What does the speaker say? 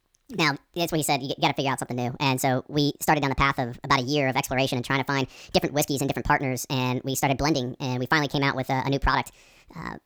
Now, that's what he said you got to figure out something new. And so we started down the path of about a year of exploration and trying to find different whiskeys and different partners. And we started blending and we finally came out with a, a new product. Uh,